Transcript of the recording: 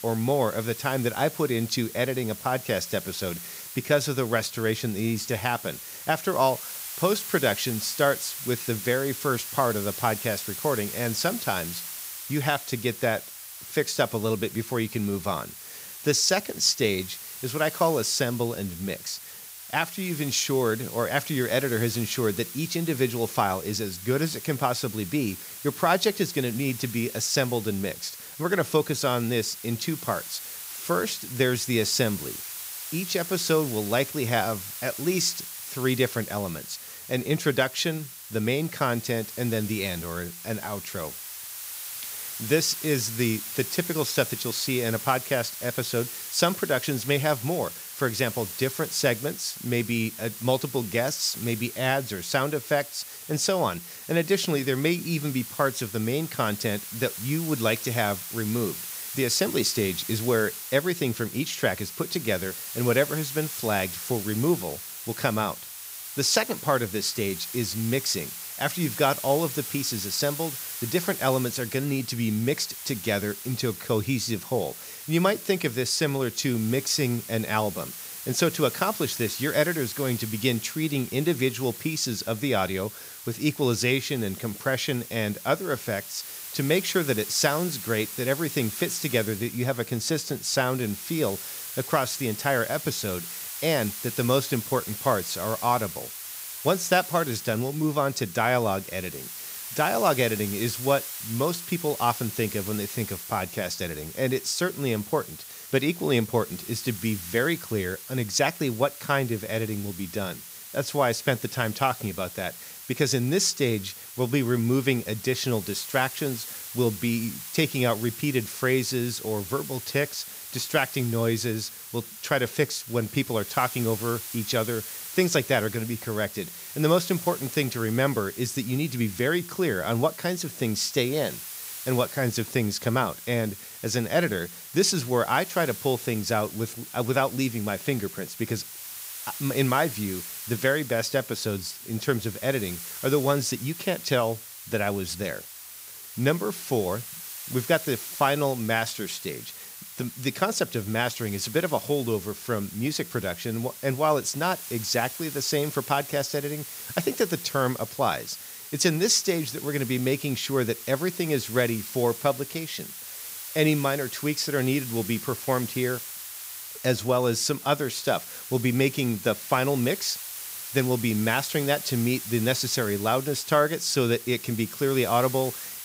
or more of the time that I put into editing a podcast episode because of the restoration that needs to happen. After all, post-production starts with the very first part of the podcast recording and sometimes you have to get that fixed up a little bit before you can move on the second stage is what i call assemble and mix after you've ensured or after your editor has ensured that each individual file is as good as it can possibly be your project is going to need to be assembled and mixed and we're going to focus on this in two parts first there's the assembly each episode will likely have at least three different elements an introduction, the main content, and then the end or an outro. This is the, the typical stuff that you'll see in a podcast episode. Some productions may have more. For example, different segments, maybe uh, multiple guests, maybe ads or sound effects, and so on. And additionally, there may even be parts of the main content that you would like to have removed. The assembly stage is where everything from each track is put together and whatever has been flagged for removal will come out. The second part of this stage is mixing. After you've got all of the pieces assembled, the different elements are going to need to be mixed together into a cohesive whole. And you might think of this similar to mixing an album. And so to accomplish this, your editor is going to begin treating individual pieces of the audio with equalization and compression and other effects to make sure that it sounds great, that everything fits together, that you have a consistent sound and feel across the entire episode, and that the most important parts are audible. Once that part is done, we'll move on to dialogue editing. Dialogue editing is what most people often think of when they think of podcast editing, and it's certainly important. But equally important is to be very clear on exactly what kind of editing will be done. That's why I spent the time talking about that, because in this stage, we'll be removing additional distractions. We'll be taking out repeated phrases or verbal ticks, distracting noises. We'll try to fix when people are talking over each other. Things like that are going to be corrected. And the most important thing to remember is that you need to be very clear. On what kinds of things stay in and what kinds of things come out. And as an editor, this is where I try to pull things out with, uh, without leaving my fingerprints because, in my view, the very best episodes in terms of editing are the ones that you can't tell that I was there. Number four, we've got the final master stage. The, the concept of mastering is a bit of a holdover from music production. And while it's not exactly the same for podcast editing, I think that the term applies. It's in this stage that we're going to be making sure that everything is ready for publication. Any minor tweaks that are needed will be performed here, as well as some other stuff. We'll be making the final mix. Then we'll be mastering that to meet the necessary loudness targets so that it can be clearly audible